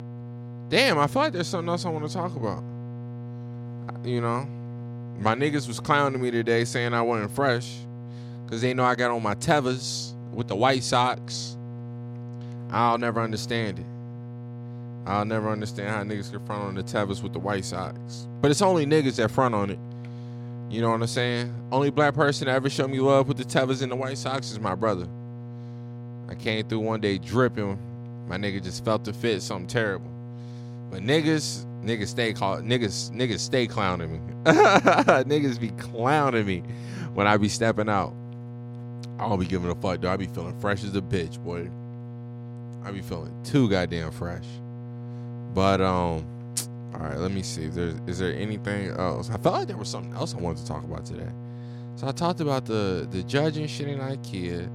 damn i thought like there's something else I want to talk about you know my niggas was clowning me today saying i wasn't fresh cuz they know i got on my tevas with the white socks i'll never understand it i'll never understand how niggas can front on the tevas with the white socks but it's only niggas that front on it. You know what I'm saying? Only black person that ever showed me love with the tethers and the white socks is my brother. I came through one day dripping. My nigga just felt the fit, something terrible. But niggas, niggas stay call, niggas, niggas stay clowning me. niggas be clowning me when I be stepping out. I don't be giving a fuck, though. I be feeling fresh as a bitch, boy. I be feeling too goddamn fresh. But um all right, let me see. If is there anything else? I felt like there was something else I wanted to talk about today. So I talked about the, the judging shit in IKEA.